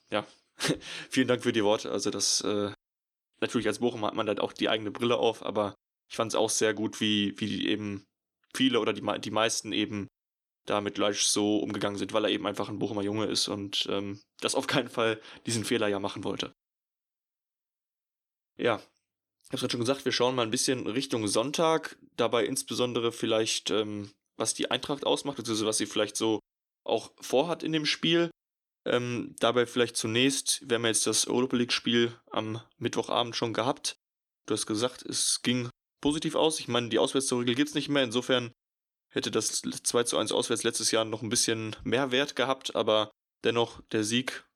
ja, vielen Dank für die Worte. Also das. Äh, Natürlich als Bochumer hat man halt auch die eigene Brille auf, aber ich fand es auch sehr gut, wie, wie eben viele oder die, die meisten eben da mit Leisch so umgegangen sind, weil er eben einfach ein Bochumer Junge ist und ähm, das auf keinen Fall diesen Fehler ja machen wollte. Ja, ich habe gerade schon gesagt, wir schauen mal ein bisschen Richtung Sonntag, dabei insbesondere vielleicht, ähm, was die Eintracht ausmacht, beziehungsweise also was sie vielleicht so auch vorhat in dem Spiel. Ähm, dabei vielleicht zunächst, wir haben jetzt das Europa League-Spiel am Mittwochabend schon gehabt. Du hast gesagt, es ging positiv aus. Ich meine, die auswärtsregel gibt es nicht mehr. Insofern hätte das 2 zu 1 auswärts letztes Jahr noch ein bisschen mehr Wert gehabt. Aber dennoch, der Sieg